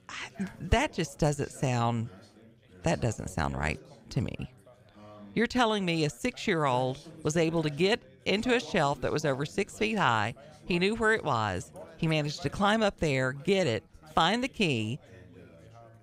that just doesn't sound that doesn't sound right to me you're telling me a 6-year-old was able to get into a shelf that was over 6 feet high he knew where it was he managed to climb up there get it find the key